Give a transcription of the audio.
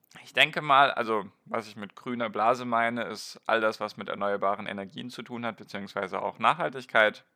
Ich denke mal, also was ich mit grüner Blase meine, ist all das, was mit erneuerbaren Energien zu tun hat, beziehungsweise auch Nachhaltigkeit,